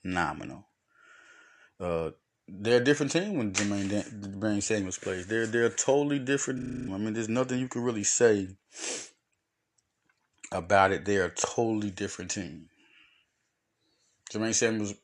Uh They're a different team when Jermaine, Dan- Jermaine Samuels plays. They're, they're a totally different team. I mean, there's nothing you can really say. About it, they are a totally different team. Jermaine Samuels